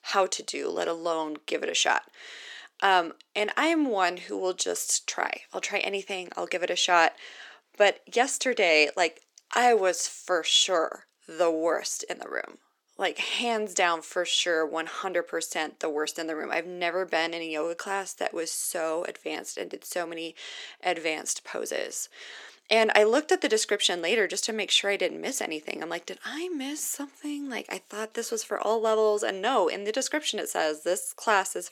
how to do, let alone give it a shot. Um, and I am one who will just try. I'll try anything. I'll give it a shot. But yesterday, like I was for sure the worst in the room. Like, hands down, for sure, 100% the worst in the room. I've never been in a yoga class that was so advanced and did so many advanced poses. And I looked at the description later just to make sure I didn't miss anything. I'm like, did I miss something? Like, I thought this was for all levels. And no, in the description, it says this class is